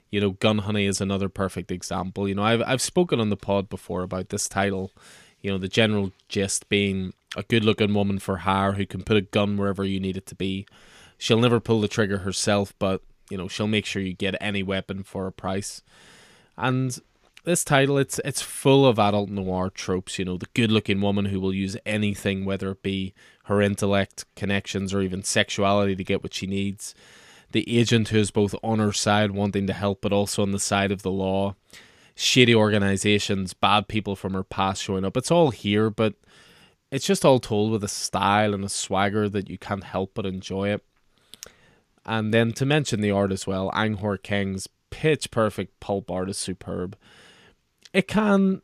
you know gun honey is another perfect example you know I've, I've spoken on the pod before about this title you know the general gist being a good looking woman for hire who can put a gun wherever you need it to be she'll never pull the trigger herself but you know she'll make sure you get any weapon for a price and this title it's it's full of adult noir tropes you know the good looking woman who will use anything whether it be her intellect connections or even sexuality to get what she needs the agent who is both on her side wanting to help but also on the side of the law, shady organisations, bad people from her past showing up. It's all here, but it's just all told with a style and a swagger that you can't help but enjoy it. And then to mention the art as well, Anghor King's pitch perfect pulp art is superb. It can